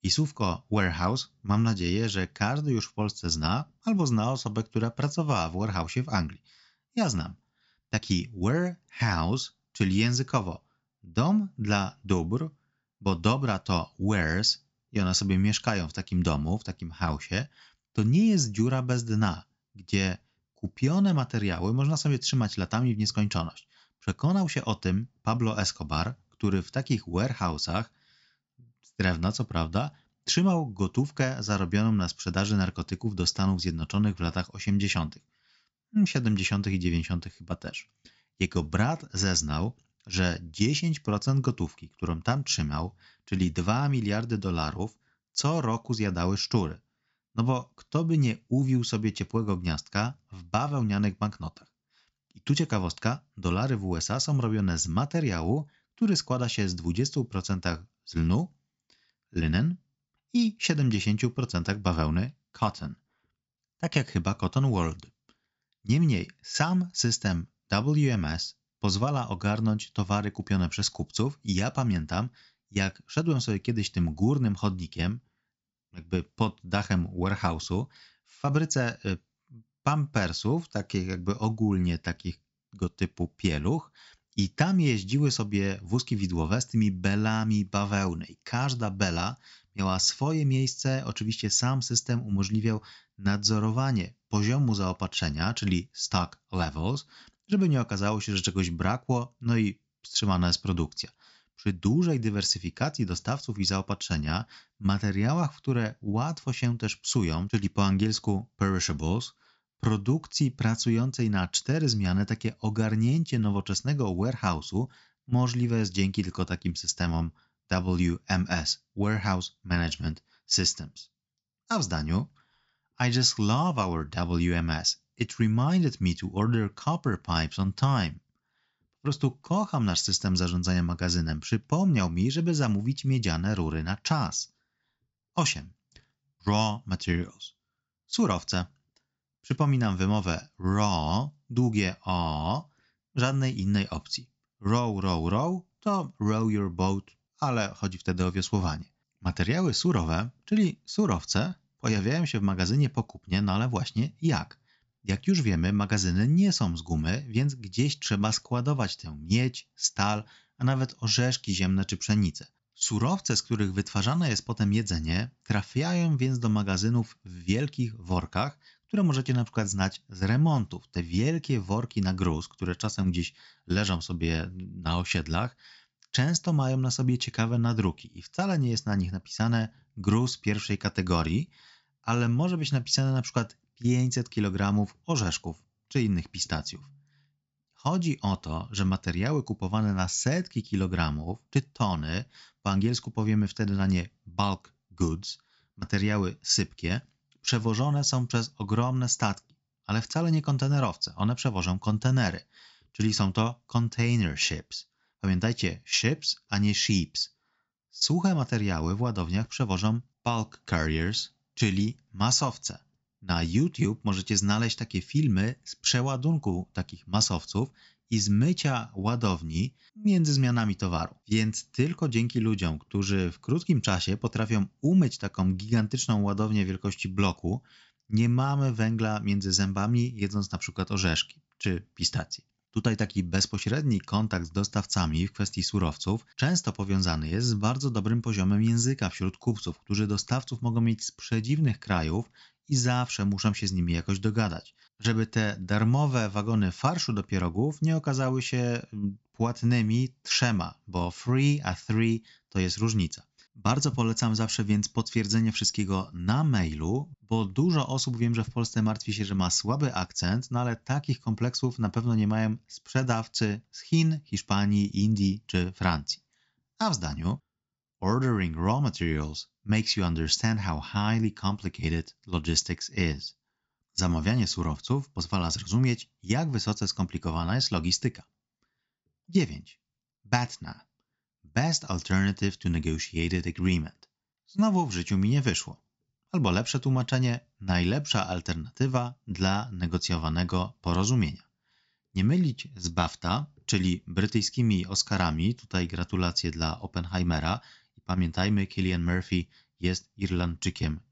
I słówko warehouse, mam nadzieję, że każdy już w Polsce zna albo zna osobę, która pracowała w warehousie w Anglii. Ja znam taki warehouse, czyli językowo dom dla dóbr, bo dobra to wares. I one sobie mieszkają w takim domu, w takim chaosie, to nie jest dziura bez dna, gdzie kupione materiały można sobie trzymać latami w nieskończoność. Przekonał się o tym Pablo Escobar, który w takich warehouse'ach, z drewna, co prawda, trzymał gotówkę zarobioną na sprzedaży narkotyków do Stanów Zjednoczonych w latach 80. 70. i 90. chyba też. Jego brat zeznał, że 10% gotówki, którą tam trzymał, czyli 2 miliardy dolarów, co roku zjadały szczury. No bo kto by nie uwił sobie ciepłego gniazdka w bawełnianych banknotach. I tu ciekawostka, dolary w USA są robione z materiału, który składa się z 20% z lnu, linen i 70% bawełny cotton. Tak jak chyba Cotton World. Niemniej sam system WMS Pozwala ogarnąć towary kupione przez kupców, i ja pamiętam, jak szedłem sobie kiedyś tym górnym chodnikiem, jakby pod dachem warehouseu, w fabryce pampersów, takich jakby ogólnie takiego typu pieluch, i tam jeździły sobie wózki widłowe z tymi belami bawełny. I każda bela miała swoje miejsce. Oczywiście sam system umożliwiał nadzorowanie poziomu zaopatrzenia, czyli stock levels żeby nie okazało się, że czegoś brakło, no i wstrzymana jest produkcja. Przy dużej dywersyfikacji dostawców i zaopatrzenia, w materiałach, w które łatwo się też psują, czyli po angielsku perishables, produkcji pracującej na cztery zmiany, takie ogarnięcie nowoczesnego warehouse'u możliwe jest dzięki tylko takim systemom WMS, Warehouse Management Systems. A w zdaniu, I just love our WMS. It reminded me to order copper pipes on time. Po prostu kocham nasz system zarządzania magazynem. Przypomniał mi, żeby zamówić miedziane rury na czas. 8. Raw Materials. Surowce. Przypominam wymowę raw, długie o, żadnej innej opcji. Row, row, row to row your boat, ale chodzi wtedy o wiosłowanie. Materiały surowe, czyli surowce, pojawiają się w magazynie po kupnie, no ale właśnie jak. Jak już wiemy, magazyny nie są z gumy, więc gdzieś trzeba składować tę miedź, stal, a nawet orzeszki ziemne czy pszenicę. Surowce, z których wytwarzane jest potem jedzenie, trafiają więc do magazynów w wielkich workach, które możecie na przykład znać z remontów. Te wielkie worki na gruz, które czasem gdzieś leżą sobie na osiedlach, często mają na sobie ciekawe nadruki i wcale nie jest na nich napisane gruz pierwszej kategorii, ale może być napisane na przykład. 500 kg orzeszków czy innych pistacji. Chodzi o to, że materiały kupowane na setki kilogramów czy tony, po angielsku powiemy wtedy na nie bulk goods, materiały sypkie, przewożone są przez ogromne statki, ale wcale nie kontenerowce, one przewożą kontenery, czyli są to container ships. Pamiętajcie, ships, a nie sheeps. Suche materiały w ładowniach przewożą bulk carriers, czyli masowce. Na YouTube możecie znaleźć takie filmy z przeładunku takich masowców i z mycia ładowni między zmianami towaru. Więc tylko dzięki ludziom, którzy w krótkim czasie potrafią umyć taką gigantyczną ładownię wielkości bloku, nie mamy węgla między zębami jedząc na przykład orzeszki czy pistacje. Tutaj taki bezpośredni kontakt z dostawcami w kwestii surowców często powiązany jest z bardzo dobrym poziomem języka wśród kupców. Którzy dostawców mogą mieć z przedziwnych krajów i zawsze muszą się z nimi jakoś dogadać. Żeby te darmowe wagony farszu do pierogów nie okazały się płatnymi trzema, bo free a three to jest różnica. Bardzo polecam zawsze więc potwierdzenie wszystkiego na mailu, bo dużo osób wiem, że w Polsce martwi się, że ma słaby akcent, no ale takich kompleksów na pewno nie mają sprzedawcy z Chin, Hiszpanii, Indii czy Francji. A w zdaniu: Ordering raw materials makes you understand how highly complicated logistics is. Zamawianie surowców pozwala zrozumieć, jak wysoce skomplikowana jest logistyka. 9. BATNA Best alternative to negotiated agreement. Znowu w życiu mi nie wyszło. Albo lepsze tłumaczenie: najlepsza alternatywa dla negocjowanego porozumienia. Nie mylić z BAFTA, czyli brytyjskimi Oscarami. Tutaj gratulacje dla Oppenheimera. Pamiętajmy: Killian Murphy jest Irlandczykiem,